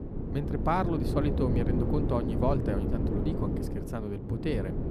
Mentre parlo, di solito mi rendo conto, ogni volta e ogni tanto lo dico anche scherzando, del potere